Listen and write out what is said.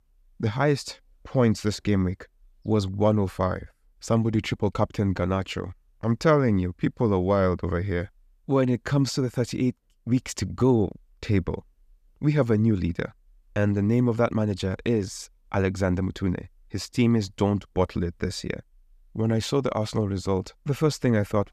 The highest points this game week was 105. Somebody triple captain Ganacho. I'm telling you, people are wild over here. When it comes to the 38 weeks to go table, we have a new leader. And the name of that manager is Alexander Mutune. His team is don't bottle it this year. When I saw the Arsenal result, the first thing I thought